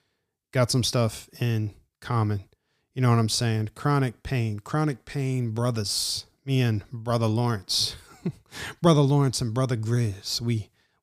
got some stuff in. Common. You know what I'm saying? Chronic pain, chronic pain, brothers, me and Brother Lawrence, Brother Lawrence and Brother Grizz, we